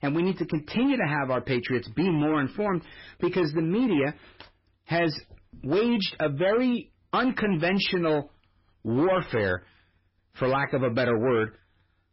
And we need to continue to have our patriots be more informed because the media has waged a very unconventional warfare, for lack of a better word,